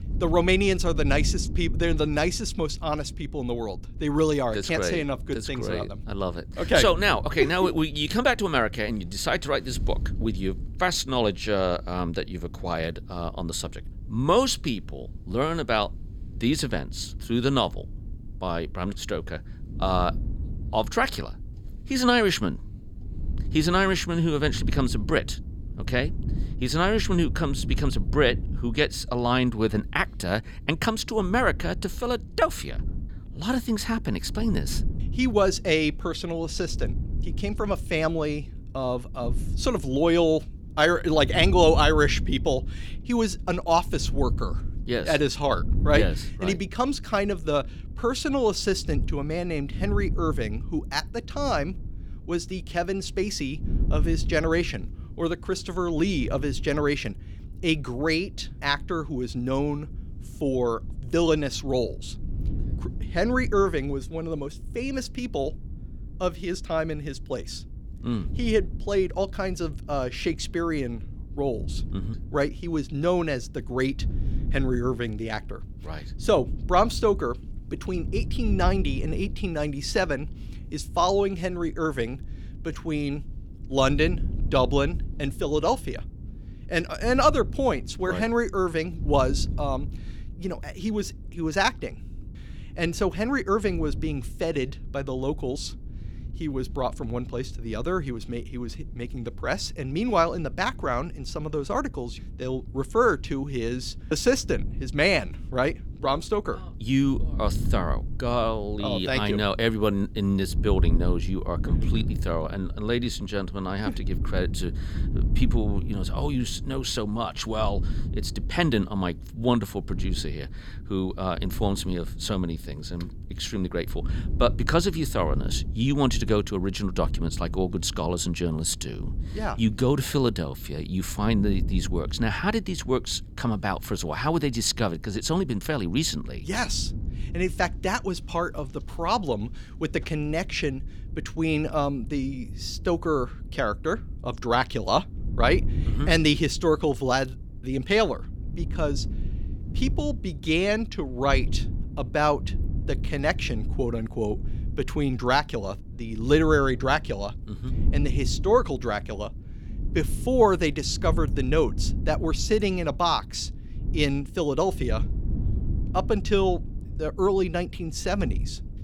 The Romanians are the nicest people. They're the nicest, most honest people in the world. They really are. That's I can't great. say enough good that's things great. about them. I love it. Okay. So now, okay, now we, we, you come back to America and you decide to write this book with your vast knowledge uh, um, that you've acquired uh, on the subject. Most people learn about these events through the novel by Bram Stoker uh, of Dracula. He's an Irishman. He's an Irishman who eventually becomes a Brit, okay? He's an Irishman who comes becomes a Brit, who gets aligned with an actor, and comes to America to Philadelphia. A lot of things happen. Explain this. He was a personal assistant. He came from a family of, of sort of loyal, like Anglo Irish people. He was an office worker yes. at his heart, right? Yes. And right. he becomes kind of the personal assistant to a man named Henry Irving, who at the time, was the Kevin Spacey of his generation, or the Christopher Lee of his generation, a great actor who was known for villainous roles? Okay. Henry Irving was one of the most famous people of his time in his place. Mm. He had played all kinds of uh, Shakespearean roles, mm-hmm. right? He was known as the great Henry Irving, the actor. Right. So Bram Stoker between 1890 and 1897 is following henry irving between london dublin and philadelphia and, and other points where right. henry irving was um, you know he was he was acting and so henry irving was being feted by the locals he was brought from one place to the other he was ma- he was making the press and meanwhile in the background in some of those articles they'll refer to his assistant his man right Rom Stoker, you are thorough. Golly, oh, thank you. I know. Everyone in this building knows you are completely mm-hmm. thorough. And, and, ladies and gentlemen, I have to give credit to people. You know, say, oh, you know so much. Well, it's dependent on my wonderful producer here, who uh, informs me of so many things. And. Extremely grateful. But because of your thoroughness, you wanted to go to original documents like all good scholars and journalists do. Yeah. You go to Philadelphia. You find the, these works. Now, how did these works come about for as all, How were they discovered? Because it's only been fairly recently. Yes. And in fact, that was part of the problem with the connection between um, the Stoker character of Dracula, right, mm-hmm. and the historical Vlad the Impaler. Because people began to write about – the connection quote unquote between Dracula the literary Dracula mm-hmm. and the historical Dracula before they discovered the notes that were sitting in a box in Philadelphia up until the early 1970s